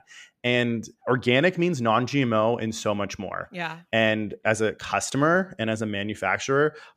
and organic means non-gmo and so much more. Yeah. And as a customer and as a manufacturer,